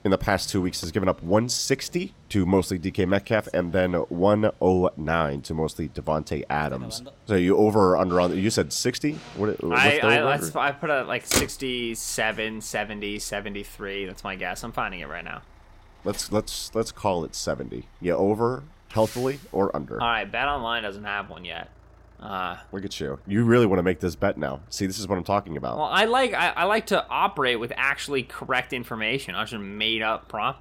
in the past two weeks has given up 160 to mostly DK Metcalf, and then 109 to mostly Devontae Adams. So are you over or under on? The, you said sixty. What? I, I, I, let's, I put it like 67, 70, 73. That's my guess. I'm finding it right now. Let's let's let's call it seventy. Yeah, over healthily or under. All right, bet online doesn't have one yet. Uh Look at you. You really want to make this bet now? See, this is what I'm talking about. Well, I like I, I like to operate with actually correct information. I'm just made up prompt